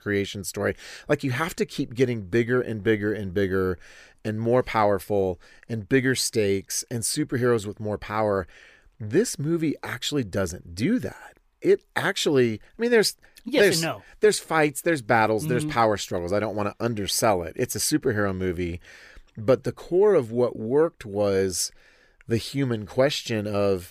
story. Like you have to keep getting bigger and bigger and bigger and more powerful and bigger stakes and superheroes with more power this movie actually doesn't do that it actually i mean there's, yes there's no there's fights there's battles mm-hmm. there's power struggles i don't want to undersell it it's a superhero movie but the core of what worked was the human question of